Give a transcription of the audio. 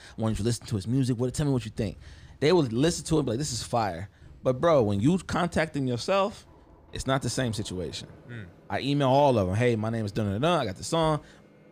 I want you to listen To his music What? Tell me what you think They would listen to it, and Be like this is fire But bro When you contacting yourself It's not the same situation mm. I email all of them Hey my name is dun dun dun I got the song